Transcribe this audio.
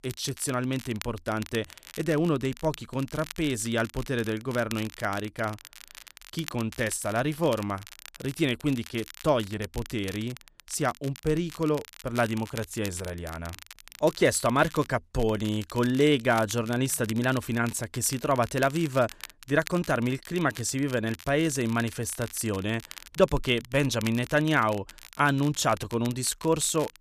eccezionalmente importante ed è uno dei pochi contrappesi al potere del governo in carica. Chi contesta la riforma? ritiene quindi che togliere poteri sia un pericolo per la democrazia israeliana. Ho chiesto a Marco Capponi, collega giornalista di Milano Finanza che si trova a Tel Aviv, di raccontarmi il clima che si vive nel paese in manifestazione dopo che Benjamin Netanyahu ha annunciato con un discorso